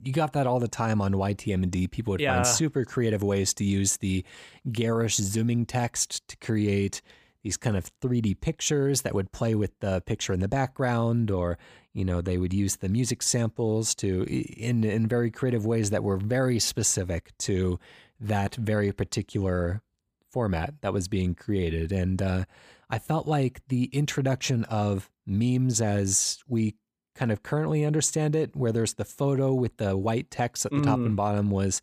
you got that all the time on YTMD. People would yeah. find super creative ways to use the garish zooming text to create these kind of 3D pictures that would play with the picture in the background, or you know they would use the music samples to in in very creative ways that were very specific to that very particular format that was being created. And uh, I felt like the introduction of memes as we kind of currently understand it where there's the photo with the white text at the mm. top and bottom was